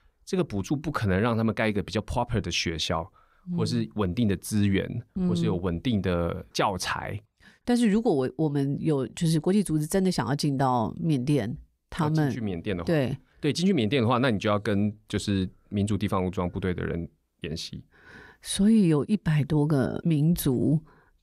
这个补助不可能让他们盖一个比较 proper 的学校，或是稳定的资源、嗯，或是有稳定的教材、嗯。但是如果我我们有就是国际组织真的想要进到缅甸，他们去缅甸的话，对对，进去缅甸的话，那你就要跟就是民族地方武装部队的人演习。所以有一百多个民族